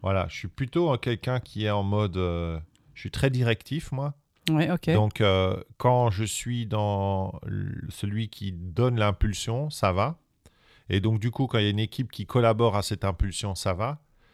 Voilà, je suis plutôt un quelqu'un qui est en mode. Je suis très directif moi. Ouais, ok. Donc euh, quand je suis dans celui qui donne l'impulsion, ça va. Et donc du coup, quand il y a une équipe qui collabore à cette impulsion, ça va.